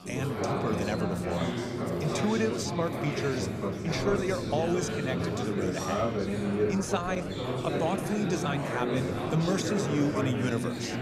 and deeper than ever before. Intuitive, smart features ensure that you're always connected to the road ahead. Inside, a thoughtfully designed cabin immerses you in a universe